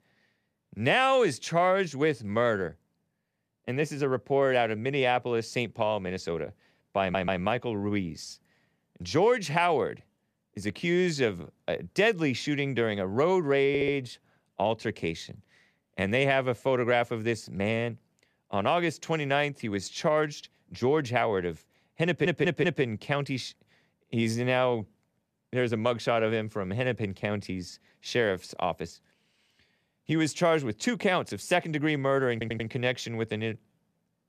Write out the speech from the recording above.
now is charged with murder. And this is a report out of Minneapolis, St. Paul, Minnesota, by Michael Ruiz. George Howard is accused of a deadly shooting during a road rage altercation. And they have a photograph of this man. On August 29th, he was charged, George Howard of Hennepin County. He's now. There's a mugshot of him from Hennepin County's sheriff's office. He was charged with two counts of second degree murder in connection with an, in,